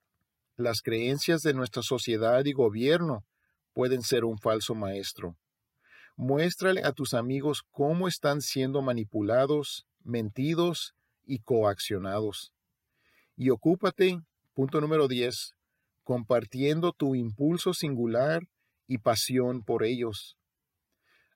Las creencias de nuestra sociedad y gobierno pueden ser un falso maestro. Muéstrale a tus amigos cómo están siendo manipulados mentidos y coaccionados. Y ocúpate, punto número 10, compartiendo tu impulso singular y pasión por ellos.